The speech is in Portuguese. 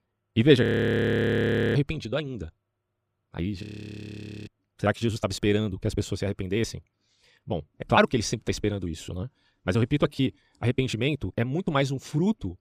E veja arrependido ainda. Aí Jesus Será que Jesus estava esperando que as pessoas se arrependessem? Bom, é claro que ele sempre está esperando isso, né? Mas eu repito aqui: arrependimento é muito mais um fruto